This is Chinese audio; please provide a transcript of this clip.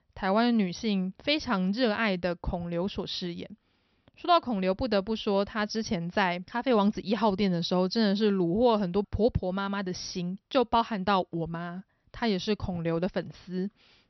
台湾女性非常热爱的孔刘所饰演。说到孔刘，不得不说他之前在《咖啡王子一号店》的时候，真的是虏获很多婆婆妈妈的心，就包含到我妈，她也是孔刘的粉丝